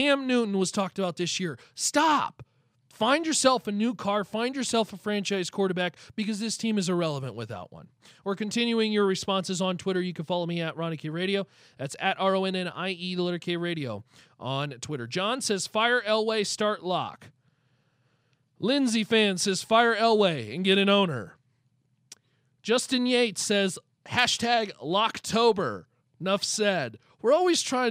Newton was talked about this year. Stop. Find yourself a new car. Find yourself a franchise quarterback because this team is irrelevant without one. We're continuing your responses on Twitter. You can follow me at Ronicky Radio. That's at R O N N I E the K Radio on Twitter. John says, "Fire Elway, start lock." Lindsey fan says, "Fire Elway and get an owner." Justin Yates says, hashtag "#Locktober, enough said." We're always